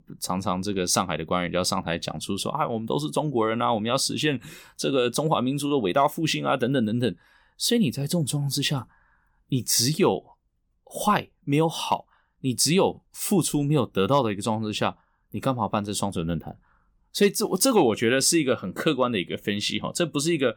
常常这个上海的官员就要上台讲出说啊我们都是中国人啊，我们要实现这个中华民族的伟大复兴啊等等等等，所以你在这种状况之下，你只有坏没有好。你只有付出没有得到的一个状况之下，你干嘛办这双层论坛？所以这这个我觉得是一个很客观的一个分析哈，这不是一个